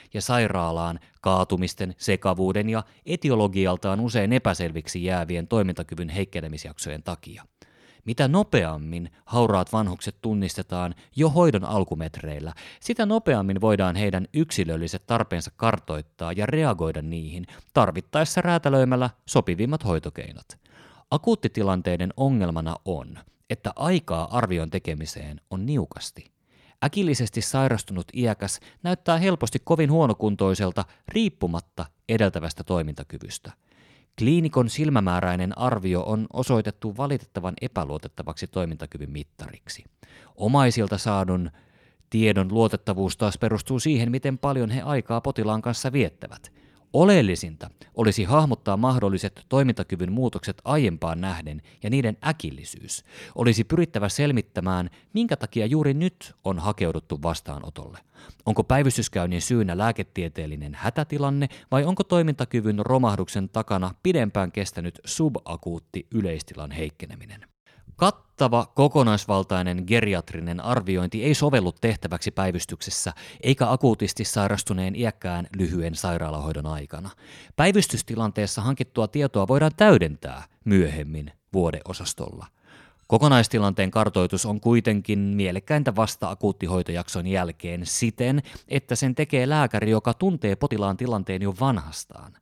ja sairaalaan kaatumisten, sekavuuden ja etiologialtaan usein epäselviksi jäävien toimintakyvyn heikkenemisjaksojen takia. Mitä nopeammin hauraat vanhukset tunnistetaan jo hoidon alkumetreillä, sitä nopeammin voidaan heidän yksilölliset tarpeensa kartoittaa ja reagoida niihin tarvittaessa räätälöimällä sopivimmat hoitokeinot. Akuuttitilanteiden ongelmana on, että aikaa arvion tekemiseen on niukasti. Äkillisesti sairastunut iäkäs näyttää helposti kovin huonokuntoiselta riippumatta edeltävästä toimintakyvystä. Kliinikon silmämääräinen arvio on osoitettu valitettavan epäluotettavaksi toimintakyvyn mittariksi. Omaisilta saadun tiedon luotettavuus taas perustuu siihen, miten paljon he aikaa potilaan kanssa viettävät – Oleellisinta olisi hahmottaa mahdolliset toimintakyvyn muutokset aiempaan nähden ja niiden äkillisyys. Olisi pyrittävä selmittämään, minkä takia juuri nyt on hakeuduttu vastaanotolle. Onko päivystyskäynnin syynä lääketieteellinen hätätilanne vai onko toimintakyvyn romahduksen takana pidempään kestänyt subakuutti yleistilan heikkeneminen? kokonaisvaltainen geriatrinen arviointi ei sovellut tehtäväksi päivystyksessä eikä akuutisti sairastuneen iäkkään lyhyen sairaalahoidon aikana. Päivystystilanteessa hankittua tietoa voidaan täydentää myöhemmin vuodeosastolla. Kokonaistilanteen kartoitus on kuitenkin mielekkäintä vasta akuuttihoitojakson jälkeen siten, että sen tekee lääkäri, joka tuntee potilaan tilanteen jo vanhastaan.